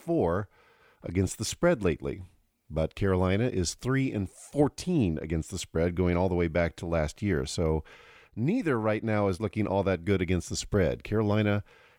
4 against the spread lately but Carolina is 3 and 14 against the spread going all the way back to last year. So neither right now is looking all that good against the spread. Carolina